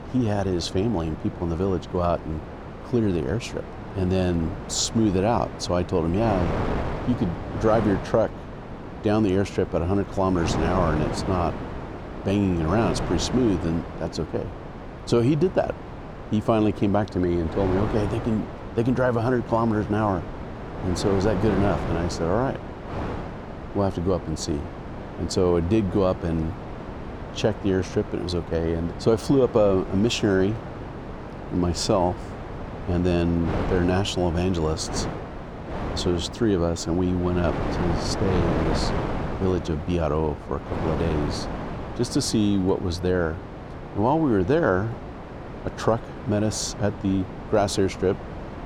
he had his family and people in the village go out and clear the airstrip and then smooth it out. So I told him, yeah. I, you could drive your truck down the airstrip at 100 kilometers an hour and it's not banging it around, it's pretty smooth, and that's okay. So he did that. He finally came back to me and told me, "Okay, they can they can drive 100 kilometers an hour, and so is that good enough?" And I said, "All right, we'll have to go up and see." And so it did go up and check the airstrip, and it was okay. And so I flew up a, a missionary and myself, and then their national evangelists so there's three of us and we went up to stay in this village of biaro for a couple of days just to see what was there and while we were there a truck met us at the grass air strip